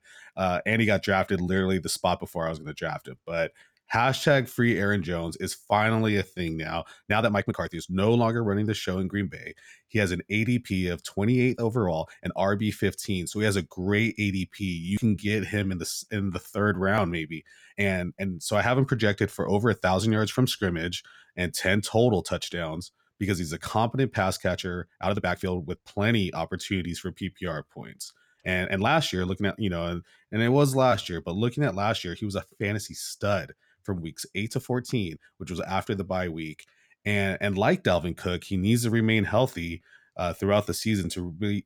Uh, and he got drafted literally the spot before I was gonna draft him. But hashtag free Aaron Jones is finally a thing now. Now that Mike McCarthy is no longer running the show in Green Bay, he has an ADP of 28 overall and RB15. So he has a great ADP. You can get him in the in the third round, maybe. And and so I have him projected for over a thousand yards from scrimmage and ten total touchdowns. Because he's a competent pass catcher out of the backfield with plenty opportunities for PPR points, and and last year looking at you know and, and it was last year, but looking at last year, he was a fantasy stud from weeks eight to fourteen, which was after the bye week, and and like Dalvin Cook, he needs to remain healthy uh, throughout the season to be re-